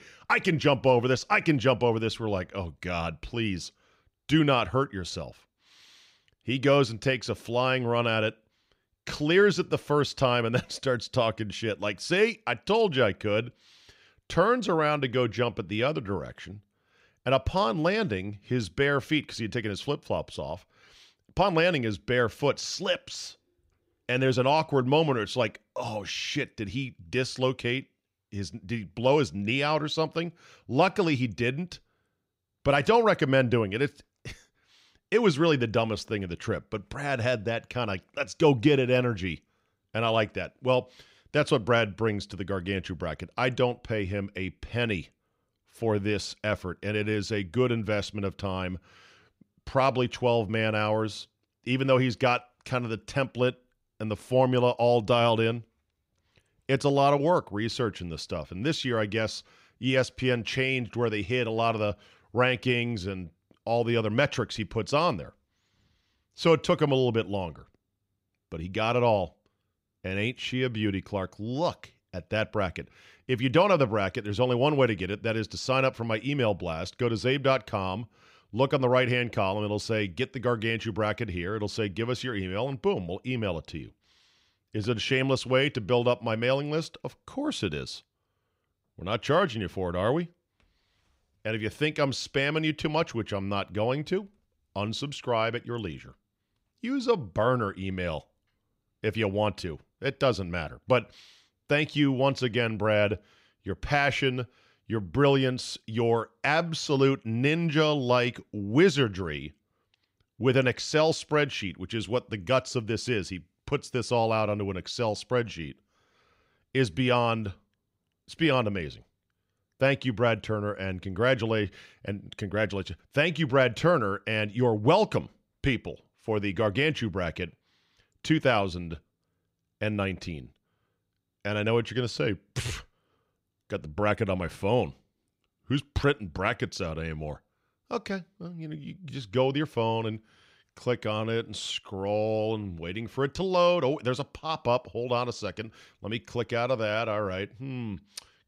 I can jump over this. I can jump over this. We're like, oh god, please, do not hurt yourself. He goes and takes a flying run at it, clears it the first time, and then starts talking shit. Like, see, I told you I could. Turns around to go jump at the other direction, and upon landing, his bare feet because he had taken his flip flops off. Upon landing, his bare foot slips, and there's an awkward moment where it's like, "Oh shit! Did he dislocate his? Did he blow his knee out or something?" Luckily, he didn't, but I don't recommend doing it. It it was really the dumbest thing of the trip. But Brad had that kind of "Let's go get it" energy, and I like that. Well, that's what Brad brings to the gargantuan bracket. I don't pay him a penny for this effort, and it is a good investment of time probably 12 man hours even though he's got kind of the template and the formula all dialed in it's a lot of work researching this stuff and this year i guess ESPN changed where they hit a lot of the rankings and all the other metrics he puts on there so it took him a little bit longer but he got it all and ain't she a beauty clark look at that bracket if you don't have the bracket there's only one way to get it that is to sign up for my email blast go to zabe.com Look on the right hand column. It'll say, get the gargantuan bracket here. It'll say, give us your email, and boom, we'll email it to you. Is it a shameless way to build up my mailing list? Of course it is. We're not charging you for it, are we? And if you think I'm spamming you too much, which I'm not going to, unsubscribe at your leisure. Use a burner email if you want to. It doesn't matter. But thank you once again, Brad. Your passion. Your brilliance, your absolute ninja-like wizardry with an Excel spreadsheet, which is what the guts of this is. He puts this all out onto an Excel spreadsheet, is beyond, it's beyond amazing. Thank you, Brad Turner, and congratulate and congratulate Thank you, Brad Turner, and you're welcome, people, for the gargantu bracket, 2019. And I know what you're going to say. Pfft. Got the bracket on my phone. Who's printing brackets out anymore? Okay. Well, you know, you just go with your phone and click on it and scroll and waiting for it to load. Oh, there's a pop up. Hold on a second. Let me click out of that. All right. Hmm.